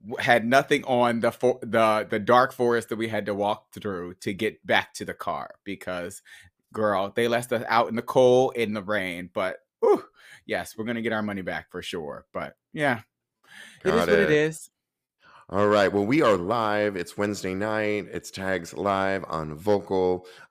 had nothing on the for the the dark forest that we had to walk through to get back to the car because. Girl, they left us out in the cold in the rain, but whew, yes, we're gonna get our money back for sure. But yeah, got it is it. what it is. All yeah. right, well, we are live. It's Wednesday night. It's tags live on Vocal.